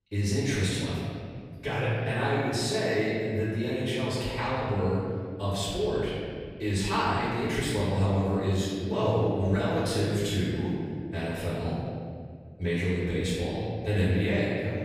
is interest level. got it and I would say that the NHL's caliber of sport is high. the interest level however is low, low. relative to, NFL, Major League Baseball and NBA. Yeah.